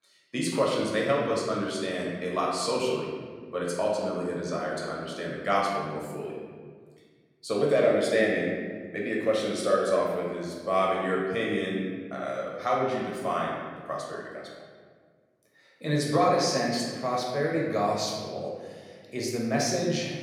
these questions may help us understand a lot socially but it's ultimately a desire to understand the gospel more fully so with that understanding maybe a question to start us off with is bob in your opinion uh, how would you define the prosperity gospel in its broadest sense, the prosperity gospel is the message